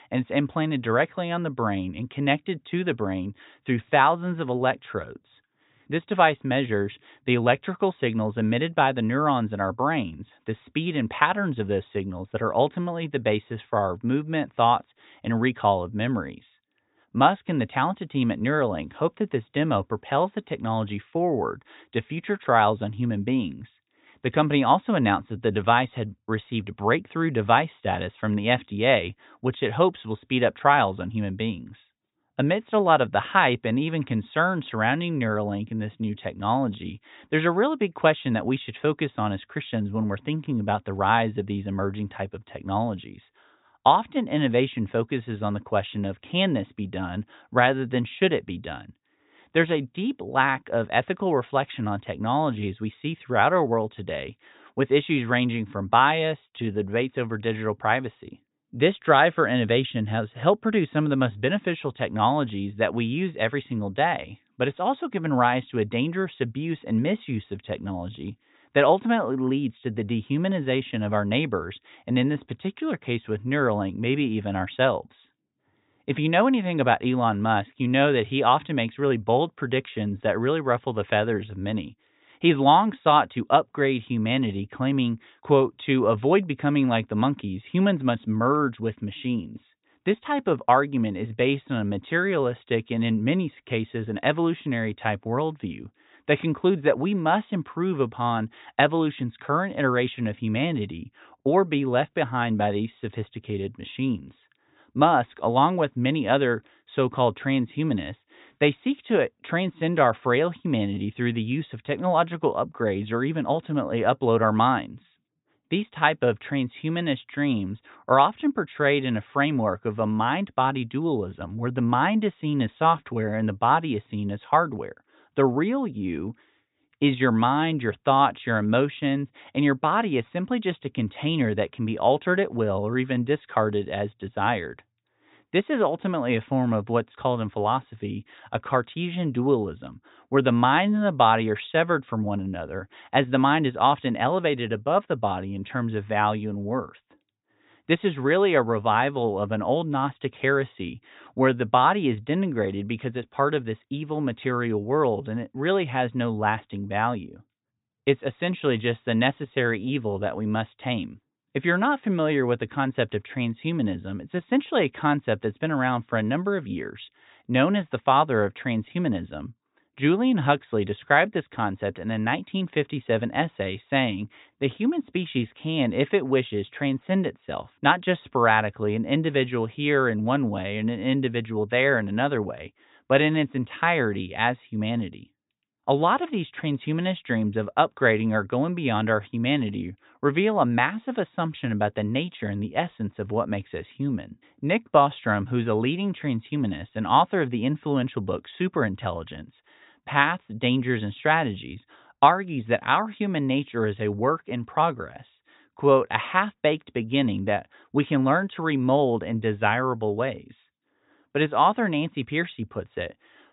and it's implanted directly on the brain and connected to the brain through thousands of electrodes. This device measures the electrical signals emitted by the neurons in our brains, the speed and patterns of those signals that are ultimately the basis for our movement, thoughts, and recall of memories. Musk and the talented team at Neuralink hope that this demo propels the technology forward to future trials on human beings. The company also announced that the device had received breakthrough device status from the FDA, which it hopes will speed up trials on human beings. Amidst a lot of the hype and even concern surrounding Neuralink and this new technology, there's a really big question that we should focus on as Christians when we're thinking about the rise of these emerging type of technologies. Often, innovation focuses on the question of can this be done rather than should it be done. There's a deep lack of ethical reflection on technology as we see throughout our world today, with issues ranging from bias to the debates over digital privacy. This drive for innovation has helped produce some of the most beneficial technologies that we use every single day, but it's also given rise to a dangerous abuse and misuse of technology that ultimately leads to the dehumanization of our neighbors, and in this particular case with Neuralink, maybe even ourselves. If you know anything about Elon Musk, you know that he often makes really bold predictions that really ruffle the feathers of many he's long sought to upgrade humanity claiming quote to avoid becoming like the monkeys humans must merge with machines this type of argument is based on a materialistic and in many cases an evolutionary type worldview that concludes that we must improve upon evolution's current iteration of humanity or be left behind by these sophisticated machines Musk along with many other so-called transhumanists they seek to transcend our frail humanity through the use of technological upgrades or even ultimately upload our minds these type of transhumanist dreams are often portrayed in a framework of a mind-body dualism where the mind is seen as software and the body is seen as hardware the real you is your mind, your thoughts, your emotions, and your body is simply just a container that can be altered at will or even discarded as desired. This is ultimately a form of what's called in philosophy a Cartesian dualism, where the mind and the body are severed from one another, as the mind is often elevated above the body in terms of value and worth. This is really a revival of an old Gnostic heresy where the body is denigrated because it's part of this evil material world and it really has no lasting value. It's essentially just the necessary evil that we must tame. If you're not familiar with the concept of transhumanism, it's essentially a concept that's been around for a number of years, known as the father of transhumanism. Julian Huxley described this concept in a 1957 essay saying, The human species can, if it wishes, transcend itself, not just sporadically, an individual here in one way and an individual there in another way, but in its entirety as humanity a lot of these transhumanist dreams of upgrading or going beyond our humanity reveal a massive assumption about the nature and the essence of what makes us human nick bostrom who is a leading transhumanist and author of the influential book superintelligence paths dangers and strategies argues that our human nature is a work in progress quote a half-baked beginning that we can learn to remold in desirable ways but as author nancy piercy puts it